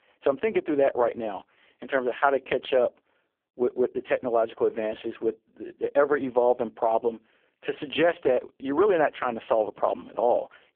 So I'm thinking through that right now in terms of how to catch up with with the technological advances, with the, the ever evolving problem, to suggest that you're really not trying to solve a problem at all.